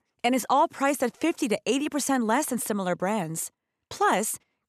And is all priced at fifty to eighty percent less than similar brands. Plus,